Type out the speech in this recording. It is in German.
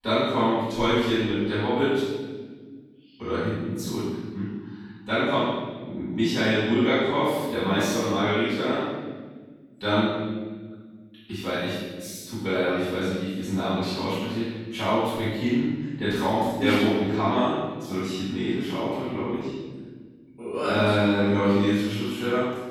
dann kommt Tolkien mit der Hobbit oder hinten zurück. Hm? Dann kommt Michael Bulgakov der Meister und Margarita. Dann, ich weiß, ich, es tut mir leid, aber ich weiß nicht, wie ich diesen Namen richtig ausspreche. Mm. Chao Qiqin der Traum der ich. roten Kammer, So ein chinesischer Autor glaube ich. Äh, genau, chinesischer Schriftsteller.